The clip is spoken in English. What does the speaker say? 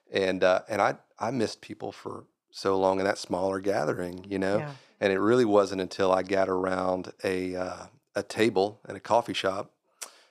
and uh, and I I missed people for so long in that smaller gathering, you know, yeah. and it really wasn't until I got around a uh, a table at a coffee shop